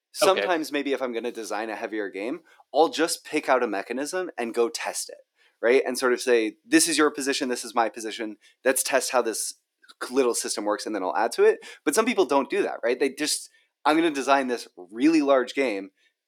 sometimes okay. maybe if i'm going to design a heavier game i'll just pick out a mechanism and go test it Right. And sort of say, this is your position. This is my position. Let's test how this little system works. And then I'll add to it. But some people don't do that. Right. They just, I'm going to design this really large game.